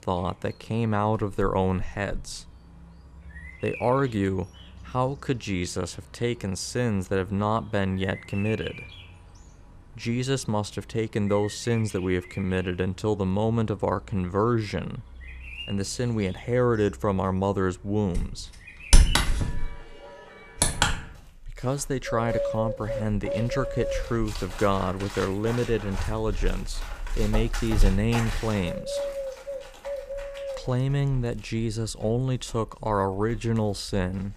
thought that came out of their own heads. They argue, how could Jesus have taken sins that have not been yet committed? Jesus must have taken those sins that we have committed until the moment of our conversion and the sin we inherited from our mother's wombs. Because they try to comprehend the intricate truth of God with their limited intelligence, they make these inane claims. Claiming that Jesus only took our original sin,